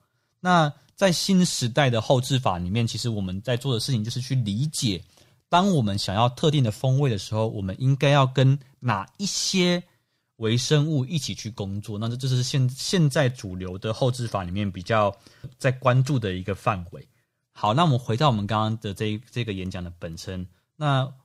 。那在新时代的后置法里面，其实我们在做的事情就是去理解，当我们想要特定的风味的时候，我们应该要跟哪一些微生物一起去工作。那这就是现现在主流的后置法里面比较在关注的一个范围。好，那我们回到我们刚刚的这这个演讲的本身。那